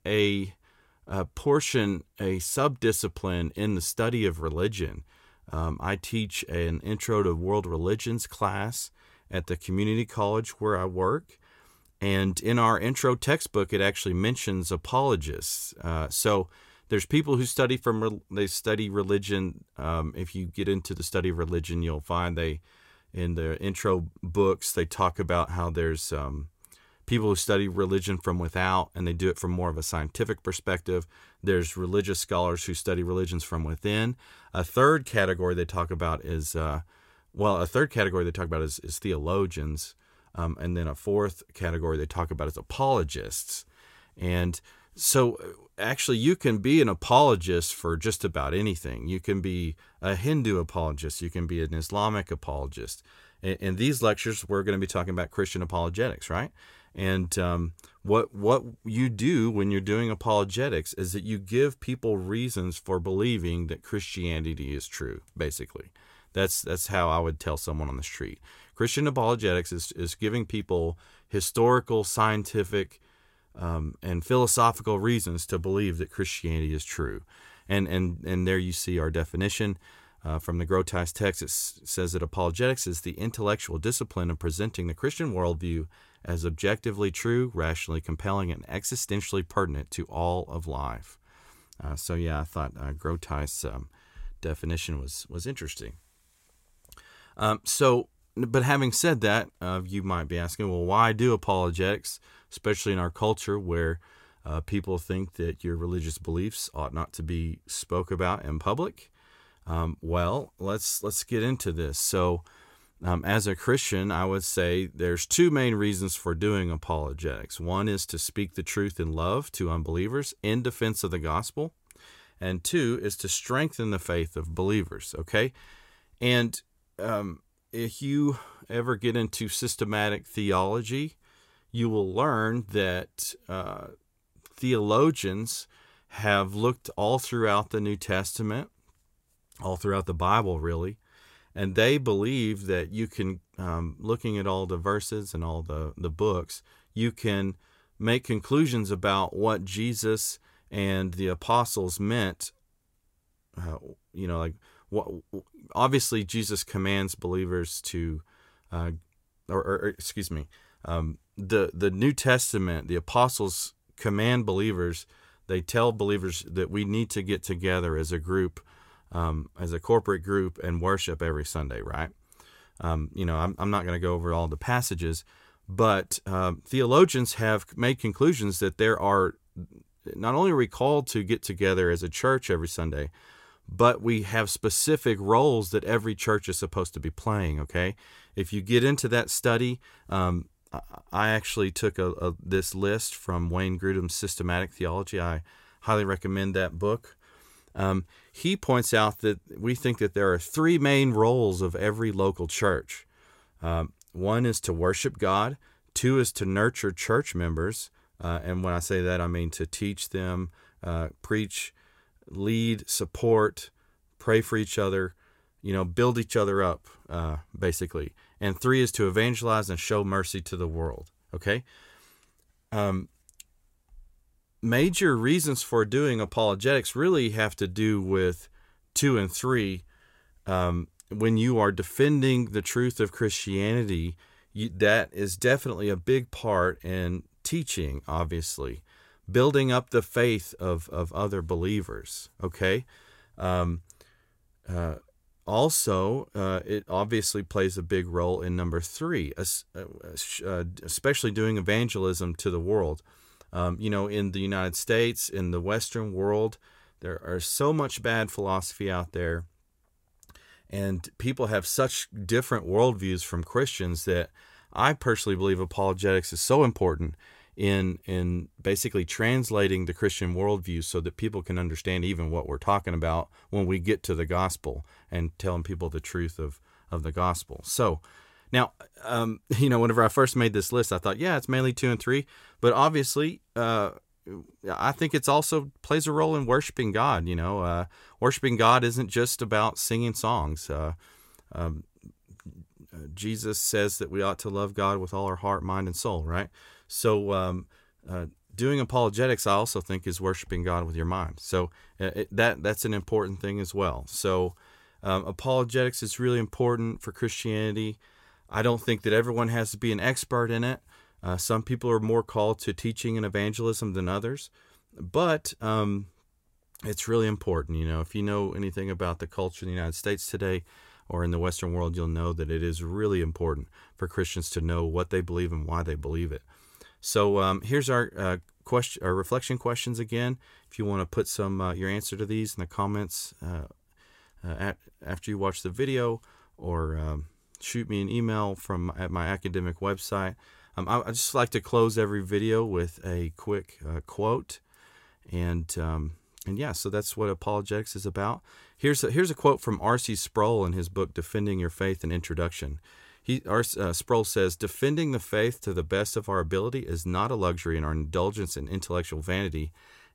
a uh, portion a sub-discipline in the study of religion. Um, I teach an intro to world religions class at the community college where I work and in our intro textbook it actually mentions apologists uh, so there's people who study from they study religion um, if you get into the study of religion you'll find they in the intro books they talk about how there's um, People who study religion from without and they do it from more of a scientific perspective. There's religious scholars who study religions from within. A third category they talk about is, uh, well, a third category they talk about is is theologians. Um, And then a fourth category they talk about is apologists. And so actually, you can be an apologist for just about anything. You can be a Hindu apologist, you can be an Islamic apologist. In in these lectures, we're going to be talking about Christian apologetics, right? And um, what, what you do when you're doing apologetics is that you give people reasons for believing that Christianity is true, basically. That's, that's how I would tell someone on the street. Christian apologetics is, is giving people historical, scientific, um, and philosophical reasons to believe that Christianity is true. And, and, and there you see our definition uh, from the Grotius text. It says that apologetics is the intellectual discipline of presenting the Christian worldview as objectively true rationally compelling and existentially pertinent to all of life uh, so yeah i thought uh, grosse's um, definition was was interesting um, so but having said that uh, you might be asking well why do apologetics especially in our culture where uh, people think that your religious beliefs ought not to be spoke about in public um, well let's let's get into this so um, as a Christian, I would say there's two main reasons for doing apologetics. One is to speak the truth in love to unbelievers in defense of the gospel. And two is to strengthen the faith of believers. Okay. And um, if you ever get into systematic theology, you will learn that uh, theologians have looked all throughout the New Testament, all throughout the Bible, really. And they believe that you can, um, looking at all the verses and all the, the books, you can make conclusions about what Jesus and the apostles meant. Uh, you know, like what? Obviously, Jesus commands believers to, uh, or, or excuse me, um, the the New Testament, the apostles command believers. They tell believers that we need to get together as a group. Um, as a corporate group and worship every Sunday, right? Um, you know, I'm, I'm not going to go over all the passages, but uh, theologians have made conclusions that there are not only are we called to get together as a church every Sunday, but we have specific roles that every church is supposed to be playing, okay? If you get into that study, um, I actually took a, a, this list from Wayne Grudem's Systematic Theology. I highly recommend that book. Um, he points out that we think that there are three main roles of every local church. Um, one is to worship God. Two is to nurture church members. Uh, and when I say that, I mean to teach them, uh, preach, lead, support, pray for each other, you know, build each other up, uh, basically. And three is to evangelize and show mercy to the world. Okay? Um, Major reasons for doing apologetics really have to do with two and three. Um, when you are defending the truth of Christianity, you, that is definitely a big part in teaching, obviously, building up the faith of, of other believers. Okay. Um, uh, also, uh, it obviously plays a big role in number three, especially doing evangelism to the world. Um, you know, in the United States, in the Western world, there are so much bad philosophy out there. and people have such different worldviews from Christians that I personally believe apologetics is so important in in basically translating the Christian worldview so that people can understand even what we're talking about when we get to the gospel and telling people the truth of, of the gospel. So, now um, you know. Whenever I first made this list, I thought, yeah, it's mainly two and three. But obviously, uh, I think it also plays a role in worshiping God. You know, uh, worshiping God isn't just about singing songs. Uh, um, Jesus says that we ought to love God with all our heart, mind, and soul. Right. So um, uh, doing apologetics, I also think, is worshiping God with your mind. So uh, it, that that's an important thing as well. So um, apologetics is really important for Christianity i don't think that everyone has to be an expert in it uh, some people are more called to teaching and evangelism than others but um, it's really important you know if you know anything about the culture in the united states today or in the western world you'll know that it is really important for christians to know what they believe and why they believe it so um, here's our uh, question our reflection questions again if you want to put some uh, your answer to these in the comments uh, at, after you watch the video or um, Shoot me an email from at my academic website. Um, I, I just like to close every video with a quick uh, quote, and um, and yeah, so that's what Apologetics is about. Here's a, here's a quote from R.C. Sproul in his book Defending Your Faith and Introduction. He R. Uh, Sproul says, "Defending the faith to the best of our ability is not a luxury in our indulgence and intellectual vanity.